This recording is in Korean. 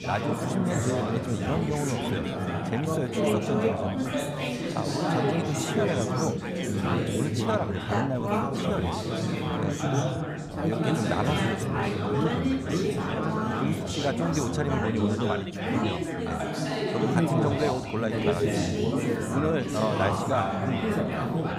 라디오 수십 년 저희가 들었지만 이런 경우는 없어요. 재밌어요 출석 전쟁 하셨는데 아 오늘 전쟁이 좀 치열해 가지고 음 오늘 치열합니다 다른 날보다 좀 치열해요 그래 가지고 이렇게 어, 좀 나눠서 줬습니다 좀 많기 때문에 금숙씨가 쫑디 옷차림을 보니 오늘도 많이 춥군요 예 저도 같은 정도의 옷 골라 입고 나가겠습니다 오늘 어, 날씨가 한아5